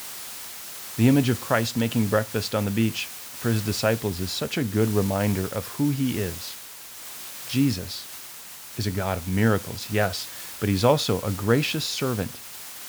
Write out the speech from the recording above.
The image of Christ making breakfast on the beach for his disciples is such a good reminder of who he is Jesus. Is a God of miracles, yes, but He's also a gracious servant